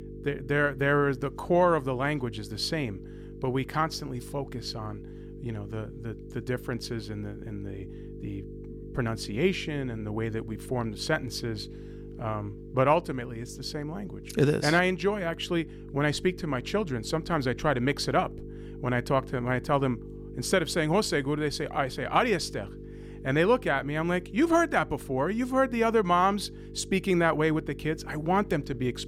the, the, the, the core of the language is the same, but we constantly focus on you know, the, the, the differences in, the, in the, the pronunciation and the way that we form the sentences. Um, but ultimately, it's the same language. It is. And I enjoy actually when I speak to my children, sometimes I try to mix it up when i talk to them when i tell them instead of saying jose they say i say arias and they look at me i'm like you've heard that before you've heard the other moms speaking that way with the kids i want them to be